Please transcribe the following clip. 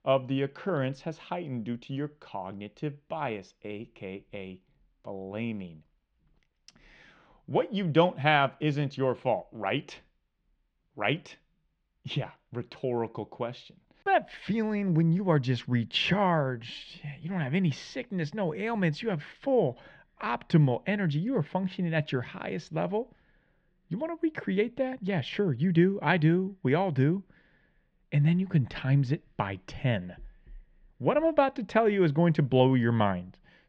of the occurrence has heightened due to your cognitive bias, aka blaming. What you don't have isn't your fault, right? Right? Yeah, rhetorical question that feeling when you are just recharged you don't have any sickness no ailments you have full optimal energy you are functioning at your highest level you want to recreate that yeah sure you do i do we all do and then you can times it by 10 what i'm about to tell you is going to blow your mind